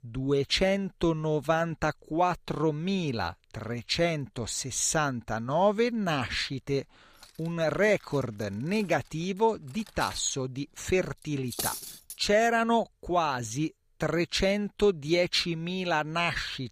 nascite, un record negativo di tasso di fertilità. C'erano quasi. 310.000 310.000